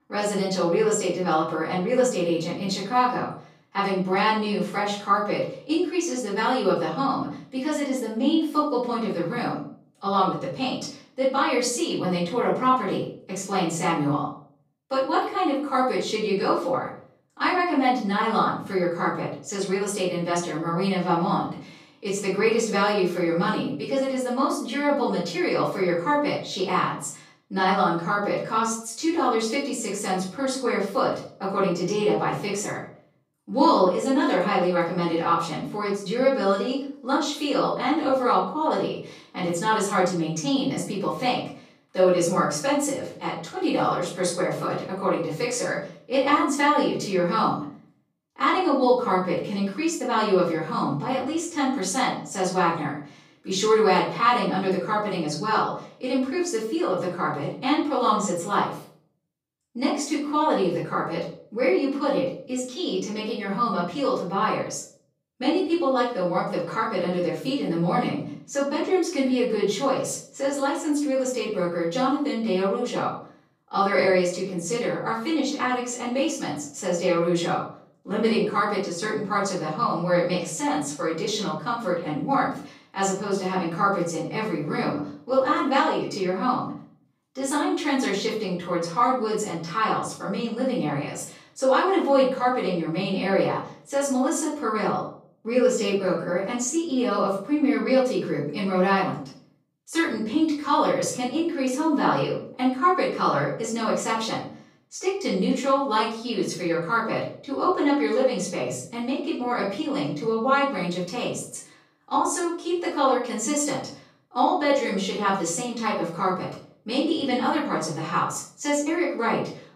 residential real estate developer and real estate agent in Chicago. Having brand new fresh carpet increases the value of the home because it is the main focal point of the room, along with the paint, that buyers see when they tour a property, explains Samuel. But what kind of carpet should you go for? I recommend nylon for your carpet, says real estate investor Marina Vamond. It's the greatest value for your money because it is the most durable material for your carpet, she adds. Nylon carpet costs $2.56 per square foot, according to data by Fixer. Wool is another highly recommended option for its durability, lush feel, and overall quality, and it's not as hard to maintain as people think though it is more expensive at $20 per square foot according to Fixer it adds value to your home adding a wool carpet can increase the value of your home by at least 10% says Wagner be sure to add padding under the carpeting as well it improves the feel of the carpet and prolongs its life next to quality of the carpet where you put it is key to making your home appeal to buyers Many people like the warmth of carpet under their feet in the morning, so bedrooms can be a good choice, says licensed real estate broker Jonathan De Arujo. Other areas to consider are finished attics and basements, says De Arujo. Limiting carpet to certain parts of the home where it makes sense for additional comfort and warmth, as opposed to having carpets in every room, will add value to your home. Design trends are shifting towards hardwoods and tiles for main living areas, so I would avoid carpeting your main area, says Melissa Perrill. Real estate broker and CEO of Premier Realty Group in Rhode Island. Certain paint colors can increase home value, and carpet color is no exception. Stick to neutral, light hues for your carpet to open up your living space and make it more appealing to a wide range of tastes. Also, keep the color consistent. All bedrooms should have the same type of carpet, maybe even other parts of the house, says Eric Wright,